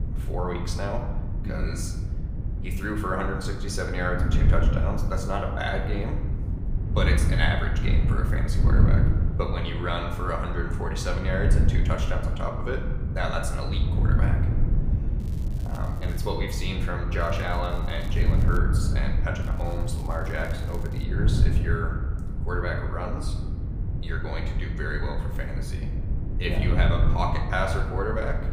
four weeks now because mm-hmm. he threw for 167 yards and two touchdowns. That's not a bad game, but it's an average game for a fantasy quarterback. But when you run for 147 yards and two touchdowns on top of it, now that's an elite quarterback. Um, and it's what we've seen from Josh Allen and Jalen Hurts and Patrick Mahomes, Lamar Jackson over the years. If your quarterback runs, you're going to do very well for fantasy if yeah. you have a pocket passer quarterback